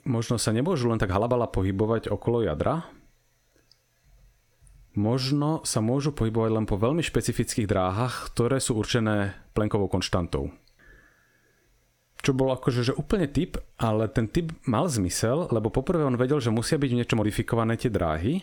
možno sa nemôžu len tak halabala pohybovať okolo jadra možno sa môžu pohybovať len po veľmi špecifických dráhach, ktoré sú určené plenkovou konštantou. Čo bol akože že úplne typ, ale ten typ mal zmysel, lebo poprvé on vedel, že musia byť niečo modifikované tie dráhy,